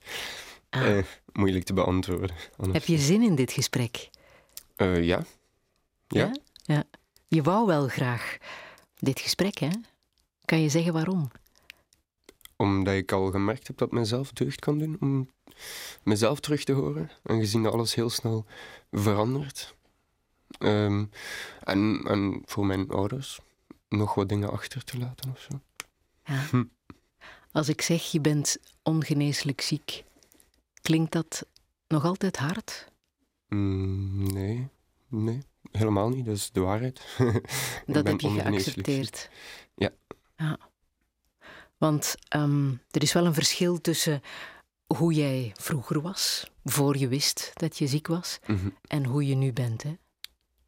ah. uh, moeilijk te beantwoorden. Heb je dan. zin in dit gesprek? Uh, ja. Ja? Ja? ja. Je wou wel graag... Dit gesprek, hè? Kan je zeggen waarom? Omdat ik al gemerkt heb dat ik mezelf deugd kan doen om mezelf terug te horen. En gezien dat alles heel snel verandert. Um, en, en voor mijn ouders nog wat dingen achter te laten of zo. Ja. Hm. Als ik zeg je bent ongeneeslijk ziek, klinkt dat nog altijd hard? Mm, nee, nee. Helemaal niet, dus de waarheid. Ik dat heb je geaccepteerd? Ja. Aha. Want um, er is wel een verschil tussen hoe jij vroeger was, voor je wist dat je ziek was, mm-hmm. en hoe je nu bent, hè?